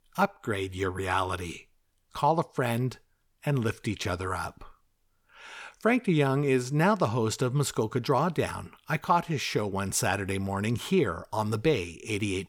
Upgrade your reality. Call a friend and lift each other up. Frank DeYoung is now the host of Muskoka Drawdown. I caught his show one Saturday morning here on the Bay